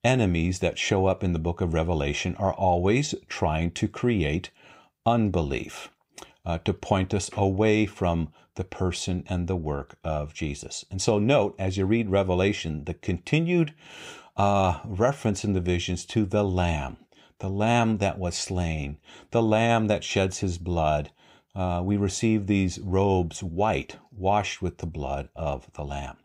enemies that show up in the book of revelation are always trying to create unbelief uh to point us away from the person and the work of jesus and so note as you read revelation the continued uh reference in the visions to the lamb the lamb that was slain the lamb that sheds his blood uh, we receive these robes white, washed with the blood of the Lamb.